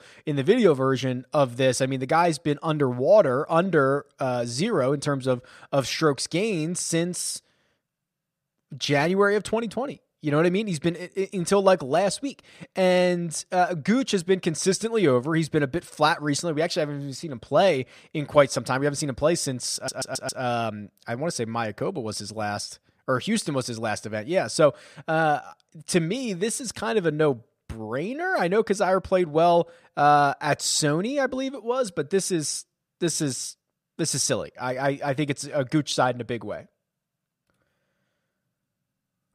in the video version of this, I mean, the guy's been underwater, under uh, zero in terms of of strokes gained since January of 2020. You know what I mean? He's been I- until like last week. And uh, Gooch has been consistently over. He's been a bit flat recently. We actually haven't even seen him play in quite some time. We haven't seen him play since, um, I want to say, Mayakoba was his last. Or Houston was his last event, yeah. So, uh, to me, this is kind of a no brainer. I know Kazir played well uh, at Sony, I believe it was, but this is this is this is silly. I, I I think it's a Gooch side in a big way.